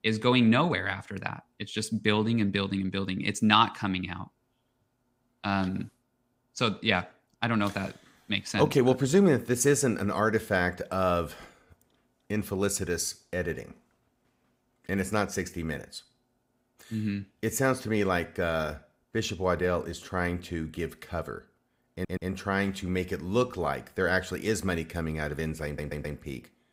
is going nowhere after that it's just building and building and building it's not coming out um so yeah i don't know if that makes sense okay well presuming that presumably this isn't an artifact of infelicitous editing and it's not sixty minutes. Mm-hmm. It sounds to me like uh, Bishop Waddell is trying to give cover and trying to make it look like there actually is money coming out of Enzyme Peak